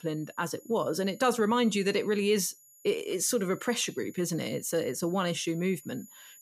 as it was. And it does remind you that it really is it's sort of a pressure group isn't it it's a, it's a one issue movement